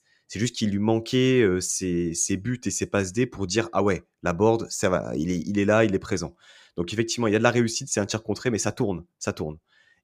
C'est juste qu'il lui manquait euh, ses, ses buts et ses passes des pour dire, ah ouais, la Borde, il est, il est là, il est présent. Donc effectivement, il y a de la réussite, c'est un tir contré, mais ça tourne, ça tourne.